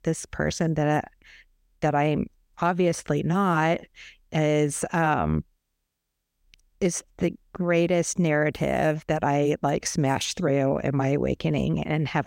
this person that that I'm obviously not, is um, is the greatest narrative that I like smash through in my awakening and